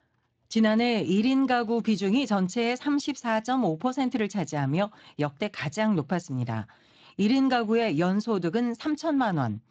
지난해 1인 가구 비중이 전체의 34.5%를 차지하며 역대 가장 높았습니다. 1인 가구의 연소득은 3천만 원,